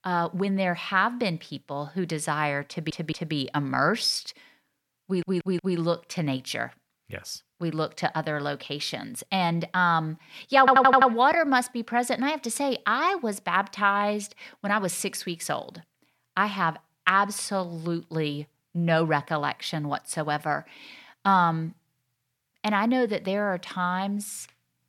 uh, when there have been people who desire to be immersed, we look to nature. Yes. We look to other locations. And um, yeah, water must be present. And I have to say, I was baptized when I was six weeks old. I have absolutely no recollection whatsoever. Um, and i know that there are times